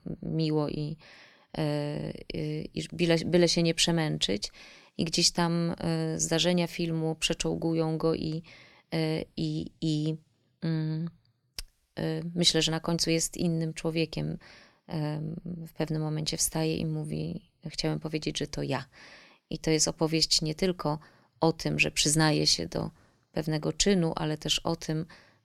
miło i yy, yy, byle, byle się nie przemęczyć. I gdzieś tam yy, zdarzenia filmu przeczołgują go i i yy, yy, yy, yy. Myślę, że na końcu jest innym człowiekiem. W pewnym momencie wstaje i mówi: Chciałem powiedzieć, że to ja. I to jest opowieść nie tylko o tym, że przyznaje się do pewnego czynu, ale też o tym,